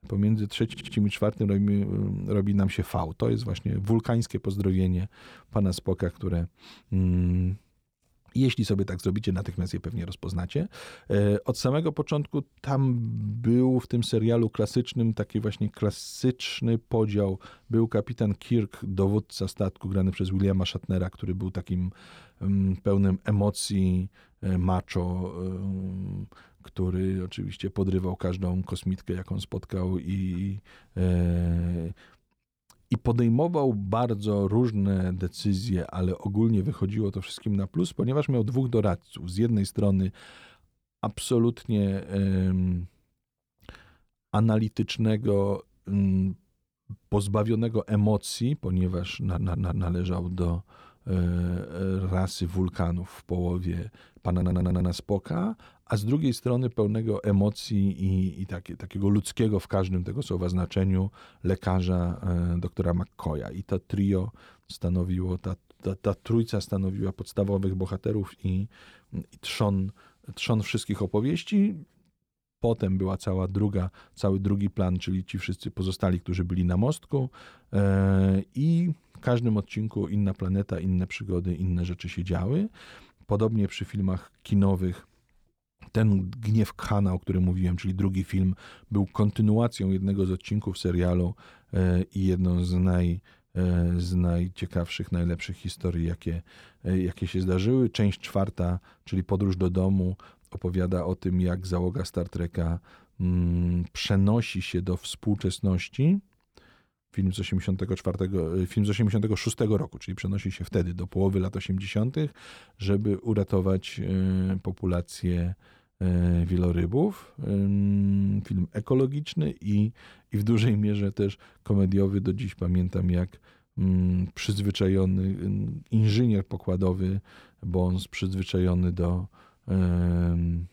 Pomiędzy trzecim i czwartym robi, robi nam się V. To jest właśnie wulkańskie pozdrowienie pana Spocka, które jeśli sobie tak zrobicie, natychmiast je pewnie rozpoznacie. Od samego początku tam był w tym serialu klasycznym taki właśnie klasyczny podział. Był kapitan Kirk, dowódca statku grany przez Williama Shatnera, który był takim pełnym emocji. Macho, który oczywiście podrywał każdą kosmitkę, jaką spotkał, i, i podejmował bardzo różne decyzje, ale ogólnie wychodziło to wszystkim na plus, ponieważ miał dwóch doradców. Z jednej strony absolutnie analitycznego, pozbawionego emocji, ponieważ należał do rasy wulkanów w połowie pana Spoka, a z drugiej strony pełnego emocji i, i takie, takiego ludzkiego w każdym tego słowa znaczeniu lekarza e, doktora McCoy'a. I to trio stanowiło, ta, ta, ta trójca stanowiła podstawowych bohaterów i, i trzon, trzon wszystkich opowieści. Potem była cała druga, cały drugi plan, czyli ci wszyscy pozostali, którzy byli na mostku e, i w każdym odcinku inna planeta, inne przygody, inne rzeczy się działy. Podobnie przy filmach kinowych, ten Gniew Khana, o którym mówiłem, czyli drugi film, był kontynuacją jednego z odcinków serialu i jedną z, naj, z najciekawszych, najlepszych historii, jakie, jakie się zdarzyły. Część czwarta, czyli Podróż do domu, opowiada o tym, jak załoga Star Treka przenosi się do współczesności. Film z 1986 roku, czyli przenosi się wtedy do połowy lat 80, żeby uratować populację wielorybów. Film ekologiczny i, i w dużej mierze też komediowy. Do dziś pamiętam jak przyzwyczajony inżynier pokładowy, bo on jest przyzwyczajony do